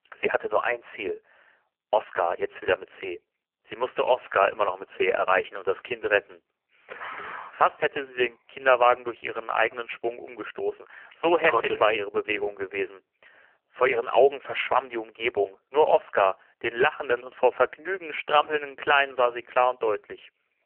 Sie hatte nur ein Ziel Oskar jetzt wieder mit C. Sie musste Oskar immer noch mit C erreichen und das Kind retten. Fast hätte sie den Kinderwagen durch ihren eigenen Schwung umgestoßen. So heftig Trottel. war ihre Bewegung gewesen. Vor ihren Augen verschwamm die Umgebung, nur Oskar, den lachenden und vor Vergnügen strampelnden Kleinen, sah sie klar und deutlich.